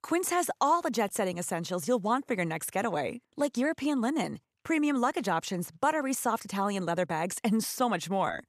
Quince has all the jet setting essentials you'll want for your next getaway, like European linen, premium luggage options, buttery soft Italian leather bags, and so much more.